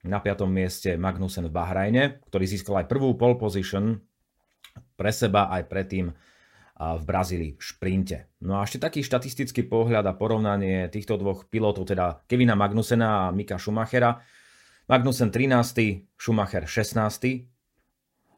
na 5. mieste Magnussen v Bahrajne, ktorý získal aj prvú pole position pre seba aj pre tým v Brazílii v šprinte. No a ještě taký štatistický pohľad a porovnanie týchto dvoch pilotů, teda Kevina Magnusena a Mika Schumachera. Magnusen 13., Schumacher 16.,